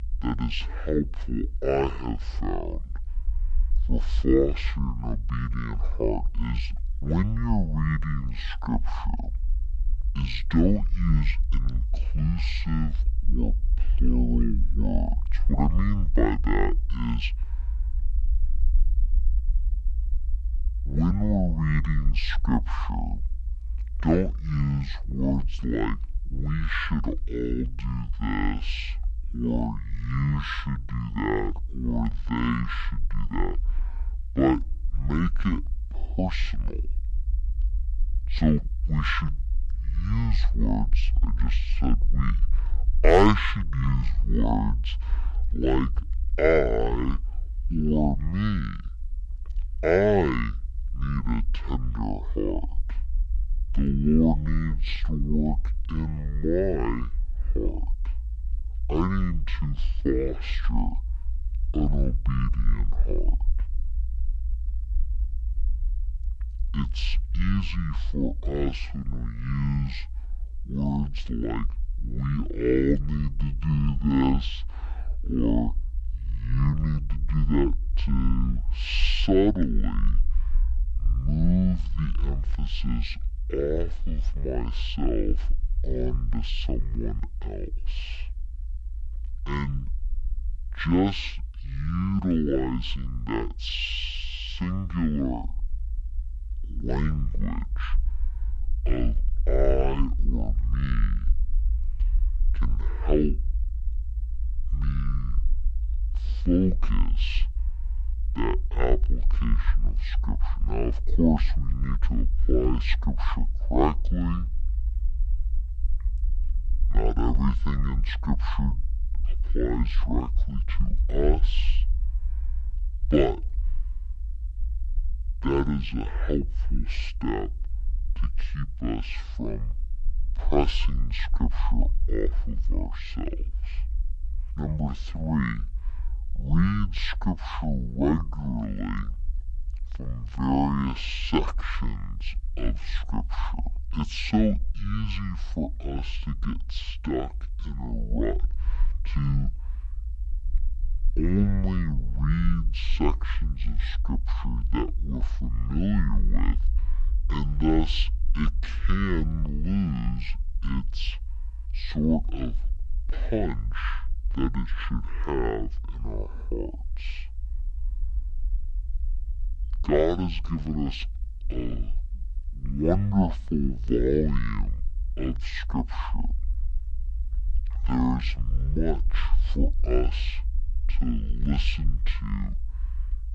that is helpful i have found for fostering an obedient heart is when you're reading scripture is don't use inclusive or plural words what i mean by that is when we're reading scripture don't use words like we should all do this or you should do that or they should do that but make it personal so we should use words i just said we i should use words like i or me i need a tender heart the Lord needs to work in my heart. I need to foster an obedient heart. It's easy for us when we use words like we all need to do this or you need to do that to subtly move the emphasis off of myself onto someone else. And just utilizing that singular language of I or me can help me focus. That application of Scripture. Now, of course, we need to apply Scripture correctly. Not everything in Scripture applies directly to us, but that is a helpful step to keep us from pressing Scripture off of ourselves. Number three, read Scripture regularly from various sections of Scripture. It's so easy for us to get stuck in a rut, to only read sections of Scripture that we're familiar with, and thus it can lose its sort of. Punch that it should have in our hearts. God has given us a wonderful volume of Scripture. There's much for us to listen to